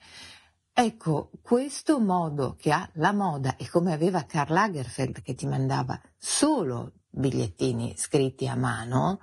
Ecco, questo modo che ha la moda e come aveva Karl Lagerfeld che ti mandava solo bigliettini scritti a mano,